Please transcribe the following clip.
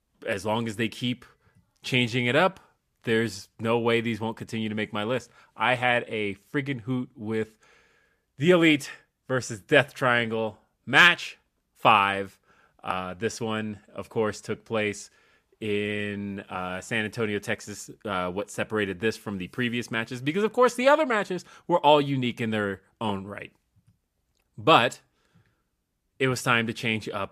as long as they keep changing it up, there's no way these won't continue to make my list. I had a friggin' hoot with The Elite versus Death Triangle, match five. Uh, this one of course took place in uh, san antonio texas uh, what separated this from the previous matches because of course the other matches were all unique in their own right but it was time to change up